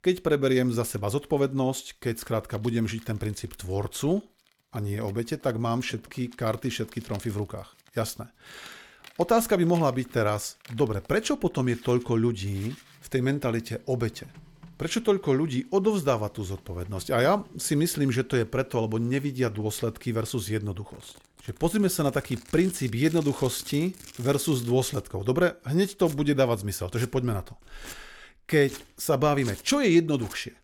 keď preberiem za seba zodpovednosť, keď skrátka budem žiť ten princíp tvorcu, a nie obete, tak mám všetky karty, všetky tromfy v rukách. Jasné. Otázka by mohla byť teraz, dobre, prečo potom je toľko ľudí v tej mentalite obete? Prečo toľko ľudí odovzdáva tú zodpovednosť? A ja si myslím, že to je preto, alebo nevidia dôsledky versus jednoduchosť. Čiže pozrime sa na taký princíp jednoduchosti versus dôsledkov. Dobre, hneď to bude dávať zmysel, takže poďme na to. Keď sa bavíme, čo je jednoduchšie?